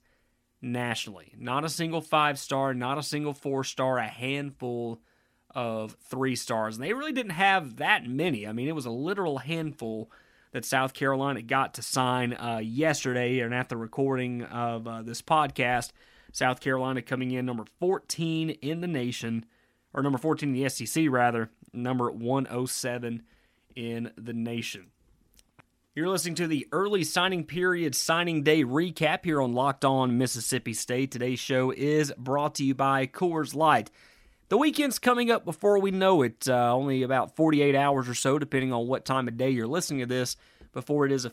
nationally not a single five star not a single four star a handful Of three stars. And they really didn't have that many. I mean, it was a literal handful that South Carolina got to sign uh, yesterday. And at the recording of uh, this podcast, South Carolina coming in number 14 in the nation, or number 14 in the SEC, rather, number 107 in the nation. You're listening to the early signing period signing day recap here on Locked On Mississippi State. Today's show is brought to you by Coors Light. The weekend's coming up before we know it. Uh, only about 48 hours or so, depending on what time of day you're listening to this, before it is